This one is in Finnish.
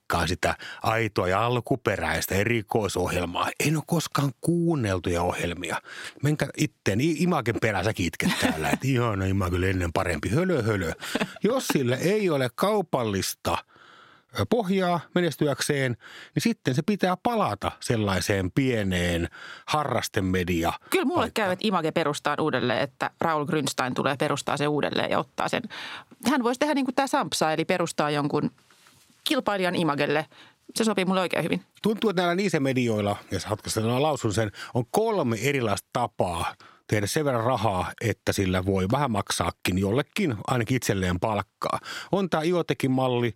sitä aitoa ja alkuperäistä erikoisohjelmaa. Ei ole koskaan kuunneltuja ohjelmia. Menkää itteen, imagen imaken perässä kitket täällä, että ihan ennen parempi. Hölö, hölö. Jos sille ei ole kaupallista – pohjaa menestyäkseen, niin sitten se pitää palata sellaiseen pieneen harrastemedia. Kyllä mulle käyvät että Image perustaa uudelleen, että Raul Grünstein tulee perustaa se uudelleen ja ottaa sen. Hän voisi tehdä niin kuin tämä Sampsa, eli perustaa jonkun kilpailijan Imagelle. Se sopii mulle oikein hyvin. Tuntuu, että näillä niissä medioilla, ja sä lausun sen, on kolme erilaista tapaa tehdä sen verran rahaa, että sillä voi vähän maksaakin jollekin ainakin itselleen palkkaa. On tämä IOTEKin malli,